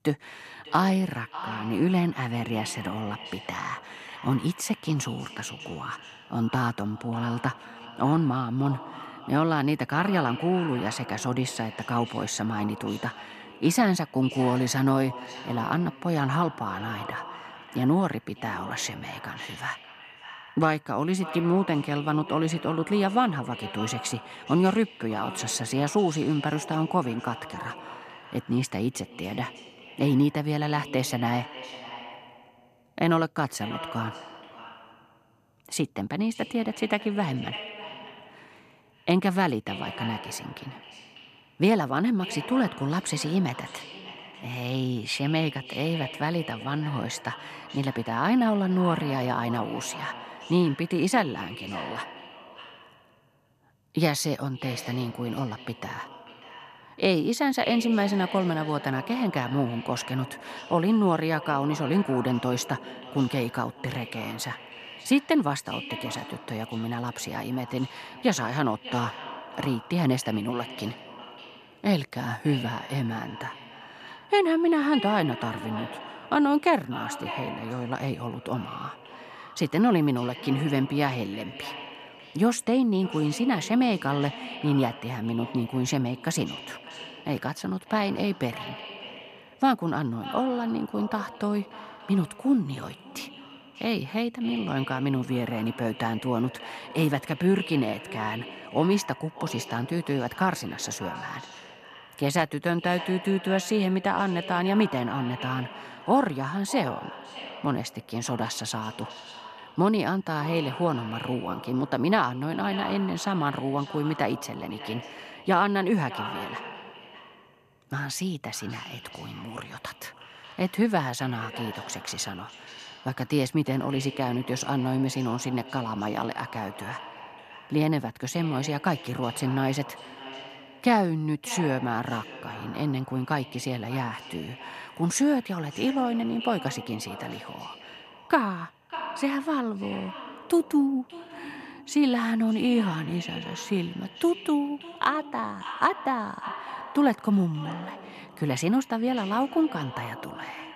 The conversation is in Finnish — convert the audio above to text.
Ai rakkaani, ylen äveriä sen olla pitää. On itsekin suurta sukua, on taaton puolelta, on maammon. Me ollaan niitä Karjalan kuuluja sekä sodissa että kaupoissa mainituita. Isänsä kun kuoli sanoi, elä anna pojan halpaa naida. Ja nuori pitää olla se meikan hyvä. Vaikka olisitkin muuten kelvannut, olisit ollut liian vanha vakituiseksi. On jo ryppyjä otsassasi ja suusi ympärystä on kovin katkera. Et niistä itse tiedä. Ei niitä vielä lähteessä näe. En ole katsellutkaan. Sittenpä niistä tiedät sitäkin vähemmän. Enkä välitä, vaikka näkisinkin. Vielä vanhemmaksi tulet, kun lapsesi imetät. Ei, semeikat eivät välitä vanhoista. Niillä pitää aina olla nuoria ja aina uusia. Niin piti isälläänkin olla. Ja se on teistä niin kuin olla pitää. Ei isänsä ensimmäisenä kolmena vuotena kehenkään muuhun koskenut. Olin nuoria kaunis, olin kuudentoista, kun keikautti rekeensä. Sitten vasta otti kesätyttöjä, kun minä lapsia imetin, ja sai hän ottaa. Riitti hänestä minullekin. Elkää hyvä emäntä. Enhän minä häntä aina tarvinnut. Annoin kernaasti heille, joilla ei ollut omaa. Sitten oli minullekin hyvempi ja hellempi. Jos tein niin kuin sinä Semeikalle, niin jätti hän minut niin kuin Semeikka sinut. Ei katsonut päin, ei perin. Vaan kun annoin olla niin kuin tahtoi, minut kunnioitti. Ei heitä milloinkaan minun viereeni pöytään tuonut, eivätkä pyrkineetkään. Omista kupposistaan tyytyivät karsinassa syömään. Kesätytön täytyy tyytyä siihen, mitä annetaan ja miten annetaan. Orjahan se on, monestikin sodassa saatu. Moni antaa heille huonomman ruuankin, mutta minä annoin aina ennen saman ruuan kuin mitä itsellenikin. Ja annan yhäkin vielä. Vaan siitä sinä et kuin murjotat. Et hyvää sanaa kiitokseksi sano, vaikka ties miten olisi käynyt, jos annoimme sinun sinne kalamajalle äkäytyä. Lienevätkö semmoisia kaikki ruotsin naiset, Käy nyt syömään rakkain, ennen kuin kaikki siellä jäähtyy. Kun syöt ja olet iloinen, niin poikasikin siitä lihoa. Kaa, sehän valvoo. Tutu. Sillähän on ihan isänsä silmä. Tutu. Ata, ata. Tuletko mummolle? Kyllä sinusta vielä laukun kantaja tulee.